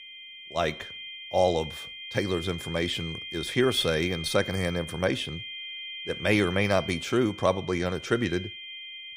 like all of. Taylor's information is hearsay and secondhand information that may or may not be true, probably unattributed.